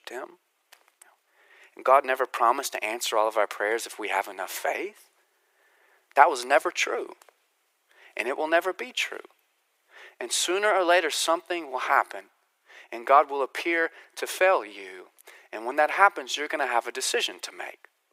Him. And God never promised to answer all of our prayers if we have enough faith. That was never true. And it will never be true. And sooner or later, something will happen and god will appear to fail you. and when that happens, you're going to have a decision to make.